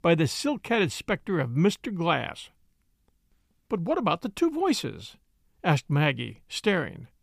by the silk headed spectre of mister Glass. But what about the two voices? asked Maggie, staring.